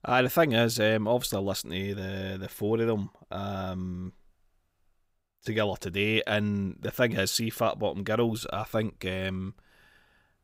Aye, The thing is, um, obviously, listening the the four of them. Um, Together today, and the thing is, see Fat Bottom Girls. I think um,